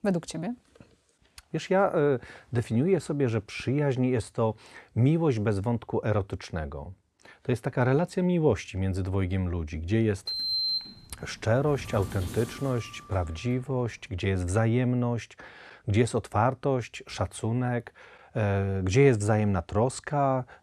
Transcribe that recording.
Według ciebie. Wiesz, ja definiuję sobie, że przyjaźń jest to miłość bez wątku erotycznego. To jest taka relacja miłości między dwojgiem ludzi, gdzie jest szczerość, autentyczność, prawdziwość, gdzie jest wzajemność, gdzie jest otwartość, szacunek, gdzie jest wzajemna troska,